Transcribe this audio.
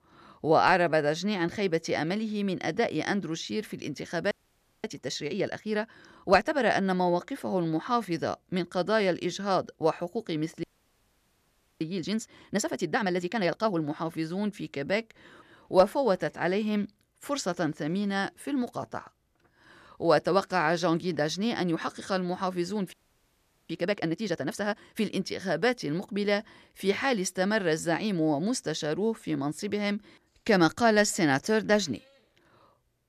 وأعرب داجني عن خيبة أمله من أداء أندرو شير في الانتخابات التشريعية الأخيرة واعتبر أن مواقفه المحافظة من قضايا الإجهاض وحقوق مثليي الجنس نسفت الدعم الذي كان يلقاه المحافظون في كيبك وفوتت عليهم فرصة ثمينة في المقاطعة. وتوقع جانغي داجني أن يحقق المحافظون في كباك النتيجة نفسها في الانتخابات المقبلة في حال استمر الزعيم ومستشاروه في منصبهم كما قال السيناتور داجني.